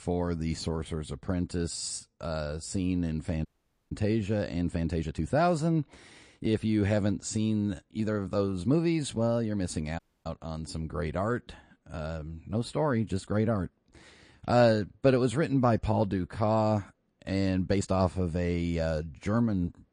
for the sorcerer's apprentice uh, scene in fantasia and fantasia 2000 if you haven't seen either of those movies well you're missing out on some great art um, no story just great art uh, but it was written by Paul Dukas and based off of a uh, German